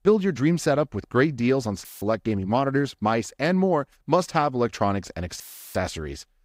build your dream setup with great deals on select gaming monitors, mice, and more must have electronics and accessories.